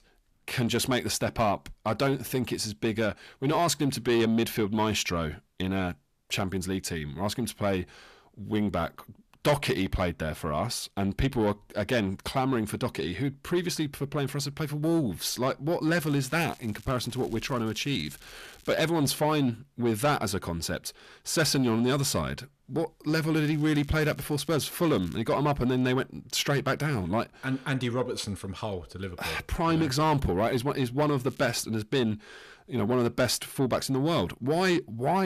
can just make the step up I don't think it's as big a we're not asking him to be a midfield maestro in a Champions League team. We're asking him to play wing back. Doherty played there for us, and people were again clamoring for Doherty, who previously for playing for us had played for Wolves. Like, what level is that in comparison to what we're trying to achieve? But everyone's fine with that as a concept. Sessegnon on the other side. What level did he really play at before Spurs? Fulham, and he got them up, and then they went straight back down. Like, and Andy Robertson from Hull to Liverpool. A prime you know. example, right? Is one he's one of the best and has been. You know, one of the best fullbacks in the world. Why